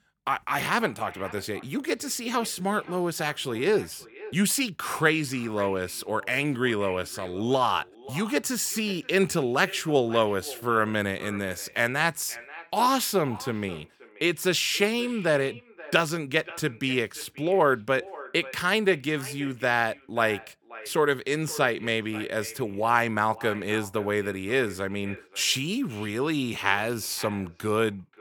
I, I haven't talked about this yet. You get to see how smart Lois actually is. You see crazy Lois or angry Lois a lot. You get to see intellectual Lois for a minute in this. And that's, Awesome to me. It's a shame that it doesn't get to be explored, but it kind of gives you that like sort of insight, maybe as to why Malcolm is the way that he is. I mean, she really has some good